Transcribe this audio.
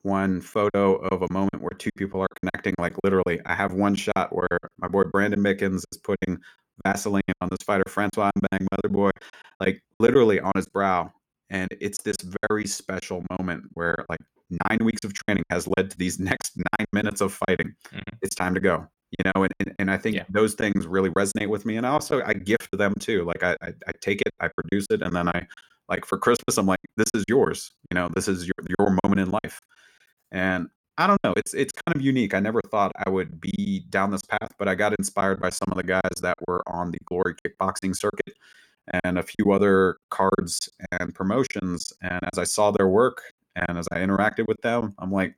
one photo of a moment where two people are connecting, like literally. I have one shot where my boy Brandon Mickens is putting Vaseline on this fighter, Francois Mbang, my other boy, like literally on his brow. And it's this very special moment where like nine weeks of training has led to these next nine minutes of fighting. Mm-hmm. It's time to go. You know, and and, and I think yeah. those things really resonate with me. And also I gift them too. Like I I I take it, I produce it, and then I like for Christmas, I'm like, this is yours, you know, this is your your moment in life and i don't know it's it's kind of unique i never thought i would be down this path but i got inspired by some of the guys that were on the glory kickboxing circuit and a few other cards and promotions and as i saw their work and as i interacted with them i'm like